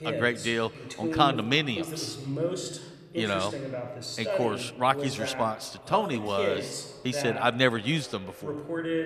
a great deal on condominiums." You know, and of course, Rocky's response to Tony was, "He said, I've never used them before."